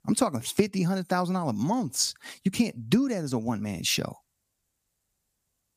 I'm talking 50000 dollars months. You can't do that as a one man show.